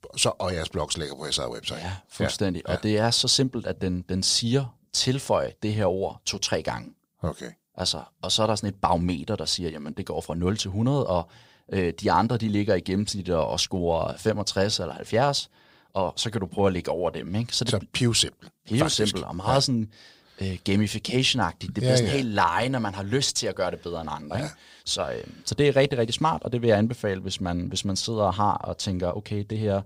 så, og jeres blogs ligger på jeres website. Ja, fuldstændig. Ja. Og ja. det er så simpelt, at den, den siger tilføje det her ord to-tre gange. Okay. Altså, og så er der sådan et barometer, der siger, jamen det går fra 0 til 100, og øh, de andre de ligger i gennemsnit og, og scorer 65 eller 70, og så kan du prøve at ligge over dem. Ikke? Så, er så, det, så piv simpel. Piv simpel, og meget sådan, gamification-agtigt. Det bliver ja, ja. sådan helt lege, når man har lyst til at gøre det bedre end andre. Ja. Så, øh, så, det er rigtig, rigtig smart, og det vil jeg anbefale, hvis man, hvis man sidder og har og tænker, okay, det her,